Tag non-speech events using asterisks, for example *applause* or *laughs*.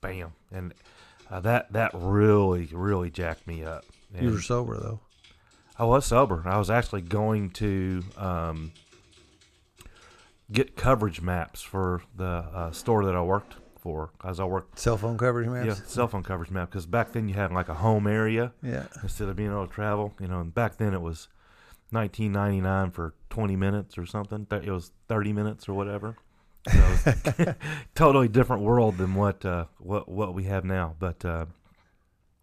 and uh, that that really really jacked me up and you were sober though I was sober I was actually going to um get coverage maps for the uh, store that I worked for as I worked cell phone coverage maps. yeah, yeah. cell phone coverage map because back then you had like a home area yeah instead of being able to travel you know and back then it was 1999 for 20 minutes or something it was 30 minutes or whatever. *laughs* totally different world than what, uh, what what we have now. But